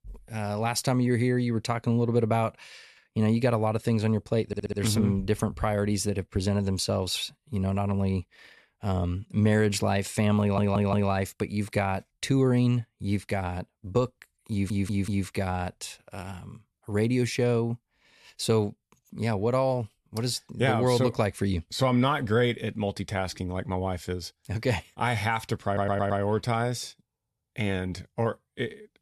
last time you were here, you were talking a little bit about, you know, you got a lot of things on your plate. There's mm-hmm. some different priorities that have presented themselves, you know, not only um, marriage life, family life, but you've got touring, you've got book, you've got um, a radio show. So, yeah, what all what does yeah, the world so, look like for you so i'm not great at multitasking like my wife is okay i have to prioritize and or it,